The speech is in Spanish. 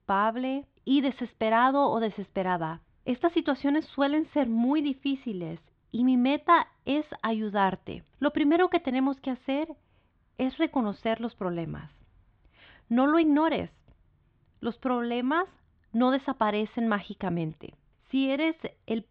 y desesperado o desesperada. Estas situaciones suelen ser muy difíciles y mi meta es ayudarte. Lo primero que tenemos que hacer es reconocer los problemas. No lo ignores. Los problemas no desaparecen mágicamente. Si eres el